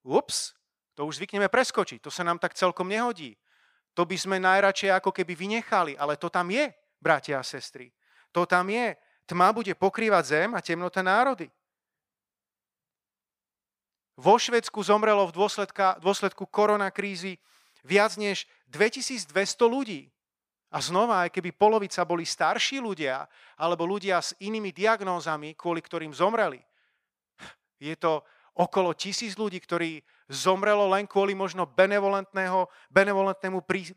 Ups, to už zvykneme preskočiť, to sa nám tak celkom nehodí. To by sme najradšej ako keby vynechali, ale to tam je, bratia a sestry, to tam je, tma bude pokrývať zem a temnota národy. Vo Švedsku zomrelo v dôsledku koronakrízy viac než 2200 ľudí. A znova, aj keby polovica boli starší ľudia alebo ľudia s inými diagnózami, kvôli ktorým zomreli, je to okolo tisíc ľudí, ktorí zomrelo len kvôli možno benevolentného, benevolentnému